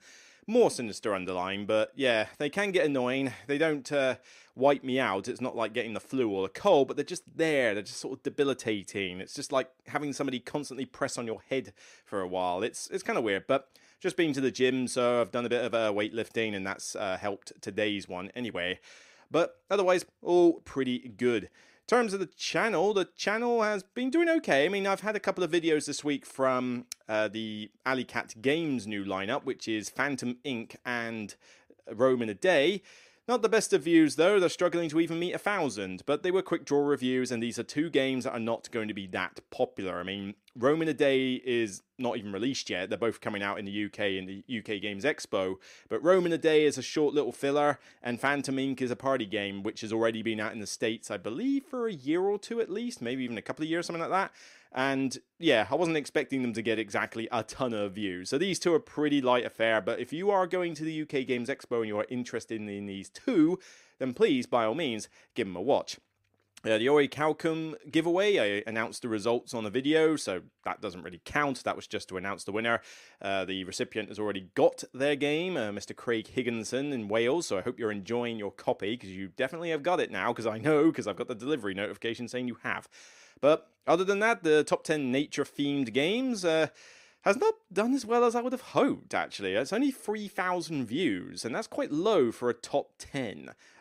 more sinister underlying. But yeah, they can get annoying. They don't uh, wipe me out. It's not like getting the flu or the cold. But they're just there. They're just sort of debilitating. It's just like having somebody constantly press on your head for a while. It's it's kind of weird. But just being to the gym, so I've done a bit of uh, weightlifting, and that's uh, helped today's one anyway. But otherwise, all pretty good. Terms of the channel, the channel has been doing okay. I mean, I've had a couple of videos this week from uh, the Alley Cat Games new lineup, which is Phantom Inc. and Rome in a Day. Not the best of views, though. They're struggling to even meet a thousand. But they were quick draw reviews, and these are two games that are not going to be that popular. I mean rome in a day is not even released yet they're both coming out in the uk in the uk games expo but rome in a day is a short little filler and phantom Inc. is a party game which has already been out in the states i believe for a year or two at least maybe even a couple of years something like that and yeah i wasn't expecting them to get exactly a ton of views so these two are pretty light affair but if you are going to the uk games expo and you are interested in these two then please by all means give them a watch uh, the Ori Calcom giveaway I announced the results on the video so that doesn't really count that was just to announce the winner uh, the recipient has already got their game uh, mr. Craig Higginson in Wales so I hope you're enjoying your copy because you definitely have got it now because I know because I've got the delivery notification saying you have but other than that the top 10 nature themed games uh, has not done as well as I would have hoped, actually. It's only 3,000 views, and that's quite low for a top 10.